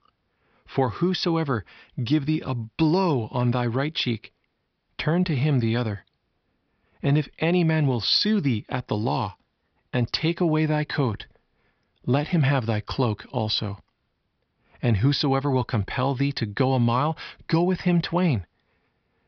For whosoever give thee a blow on thy right cheek, turn to him the other. And if any man will sue thee at the law, and take away thy coat, let him have thy cloak also. And whosoever will compel thee to go a mile, go with him twain.